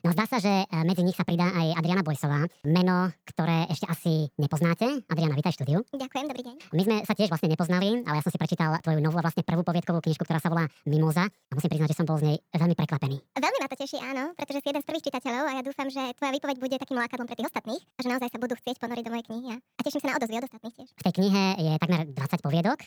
No a zdá sa, že medzi nich sa pridá aj Adriana Bojsová. Meno, ktoré ešte asi nepoznáte. Adriana, vítaj v štúdiu. Ďakujem, dobrý deň. My sme sa tiež vlastne nepoznali, ale ja som si prečítal tvoju novú a vlastne prvú poviedkovú knižku, ktorá sa volá Mimoza a musím priznať, že som bol z nej veľmi prekvapený. Veľmi ma to teší, áno, pretože si jeden z prvých čitateľov a ja dúfam, že tvoja výpoveď bude takým lákadlom pre tých ostatných a že naozaj sa budú chcieť ponoriť do mojej knihy. A teším sa na odozvy od ostatných tiež. V tej knihe je takmer 20 poviedok